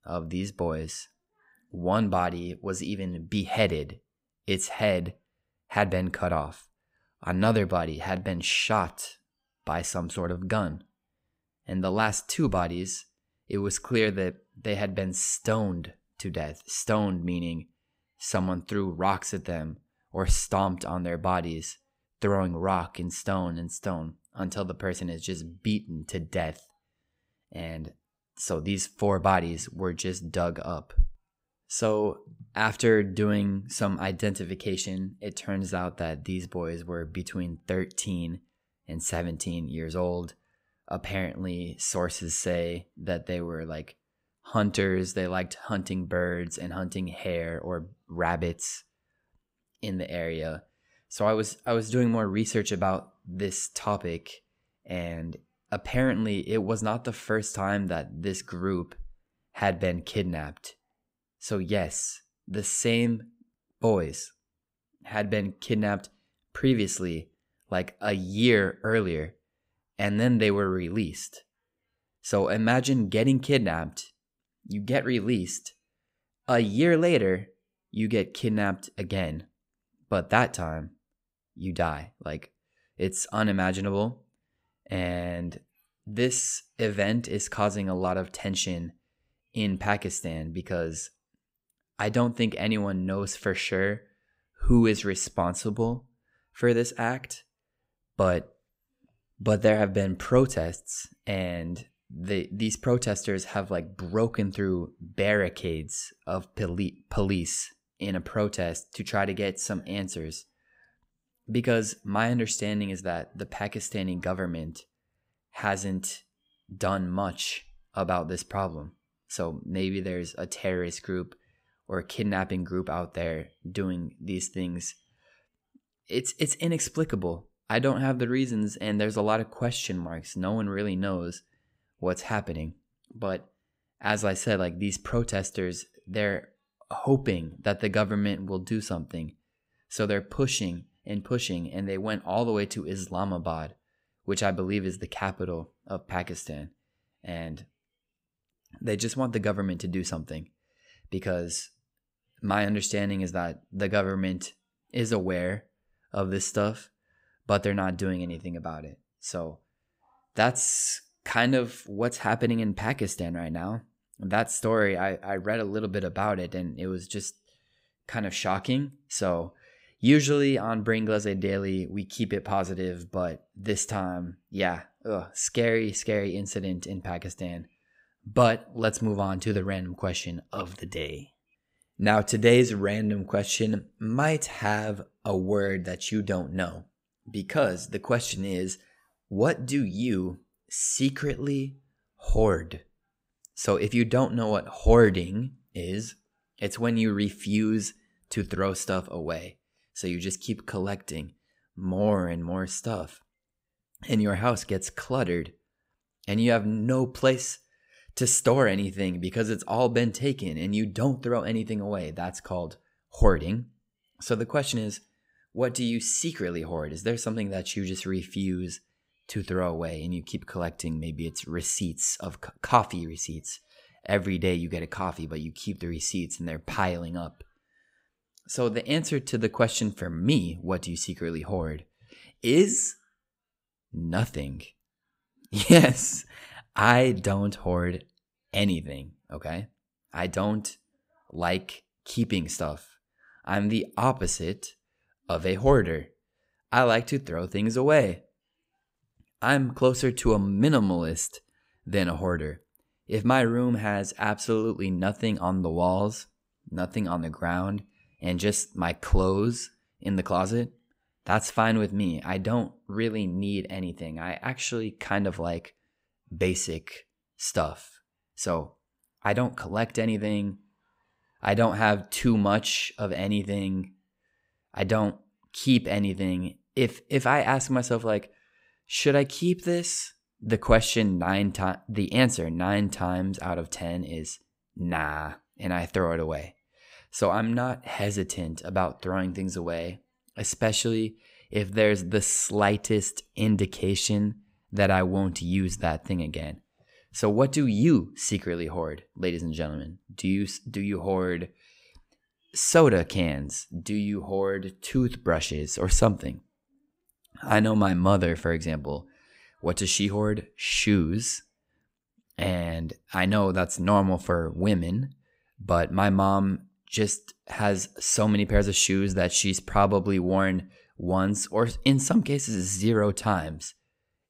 of these boys. One body was even beheaded. Its head had been cut off. Another body had been shot by some sort of gun. And the last two bodies, it was clear that they had been stoned to death. Stoned, meaning someone threw rocks at them or stomped on their bodies, throwing rock and stone and stone until the person is just beaten to death and so these four bodies were just dug up so after doing some identification it turns out that these boys were between 13 and 17 years old apparently sources say that they were like hunters they liked hunting birds and hunting hare or rabbits in the area so i was i was doing more research about this topic and Apparently, it was not the first time that this group had been kidnapped. So, yes, the same boys had been kidnapped previously, like a year earlier, and then they were released. So, imagine getting kidnapped. You get released. A year later, you get kidnapped again, but that time you die. Like, it's unimaginable and this event is causing a lot of tension in Pakistan because i don't think anyone knows for sure who is responsible for this act but but there have been protests and the these protesters have like broken through barricades of poli- police in a protest to try to get some answers because my understanding is that the Pakistani government hasn't done much about this problem so maybe there's a terrorist group or a kidnapping group out there doing these things it's it's inexplicable i don't have the reasons and there's a lot of question marks no one really knows what's happening but as i said like these protesters they're hoping that the government will do something so they're pushing and pushing, and they went all the way to Islamabad, which I believe is the capital of Pakistan. And they just want the government to do something because my understanding is that the government is aware of this stuff, but they're not doing anything about it. So that's kind of what's happening in Pakistan right now. That story, I, I read a little bit about it and it was just kind of shocking. So Usually on Brain Glaze Daily, we keep it positive, but this time, yeah, ugh, scary, scary incident in Pakistan. But let's move on to the random question of the day. Now, today's random question might have a word that you don't know because the question is, what do you secretly hoard? So if you don't know what hoarding is, it's when you refuse to throw stuff away. So, you just keep collecting more and more stuff, and your house gets cluttered, and you have no place to store anything because it's all been taken, and you don't throw anything away. That's called hoarding. So, the question is what do you secretly hoard? Is there something that you just refuse to throw away and you keep collecting? Maybe it's receipts of co- coffee receipts. Every day you get a coffee, but you keep the receipts, and they're piling up. So, the answer to the question for me, what do you secretly hoard, is nothing. Yes, I don't hoard anything, okay? I don't like keeping stuff. I'm the opposite of a hoarder. I like to throw things away. I'm closer to a minimalist than a hoarder. If my room has absolutely nothing on the walls, nothing on the ground, and just my clothes in the closet. That's fine with me. I don't really need anything. I actually kind of like basic stuff. So, I don't collect anything. I don't have too much of anything. I don't keep anything. If if I ask myself like, should I keep this? The question nine times to- the answer nine times out of 10 is nah, and I throw it away. So I'm not hesitant about throwing things away, especially if there's the slightest indication that I won't use that thing again. So what do you secretly hoard, ladies and gentlemen? Do you do you hoard soda cans? Do you hoard toothbrushes or something? I know my mother, for example, what does she hoard? Shoes. And I know that's normal for women, but my mom just has so many pairs of shoes that she's probably worn once or in some cases zero times.